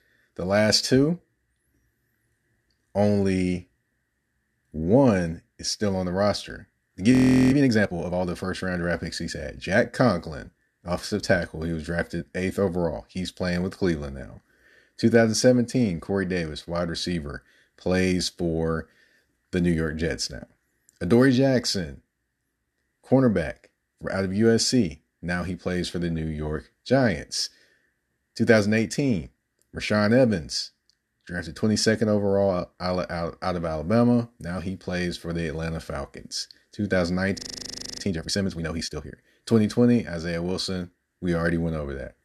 the last two, only one is still on the roster. To give you an example of all the first round draft picks he's had Jack Conklin, offensive tackle, he was drafted eighth overall. He's playing with Cleveland now. 2017, Corey Davis, wide receiver, plays for the New York Jets now. Adoree Jackson, cornerback, out of USC. Now he plays for the New York Giants. 2018, Rashawn Evans, drafted 22nd overall out of Alabama. Now he plays for the Atlanta Falcons. 2019, Jeffrey Simmons, we know he's still here. 2020, Isaiah Wilson, we already went over that.